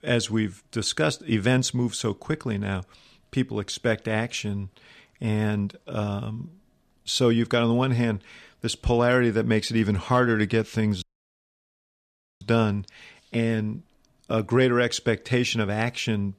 as we've discussed, events move so quickly now. People expect action, and um, so you've got on the one hand this polarity that makes it even harder to get things done, and a greater expectation of action